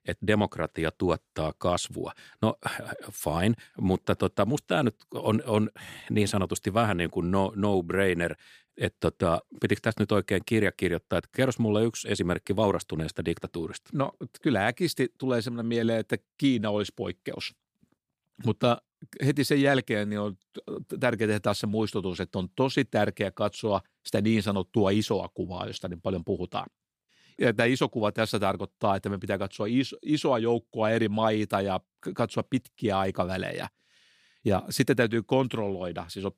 että demokratia tuottaa kasvua. No, fine, mutta tota, musta tämä nyt on, on niin sanotusti vähän niin kuin no-brainer, no että tota, pitikö tässä nyt oikein kirja kirjoittaa? Et kerros mulle yksi esimerkki vaurastuneesta diktatuurista. No, kyllä äkisti tulee sellainen mieleen, että Kiina olisi poikkeus, mutta... Heti sen jälkeen niin on tärkeää tehdä se muistutus, että on tosi tärkeää katsoa sitä niin sanottua isoa kuvaa, josta niin paljon puhutaan. Ja tämä että iso kuva tässä tarkoittaa, että me pitää katsoa iso, isoa joukkoa eri maita ja katsoa pitkiä aikavälejä. Ja sitten täytyy kontrolloida, siis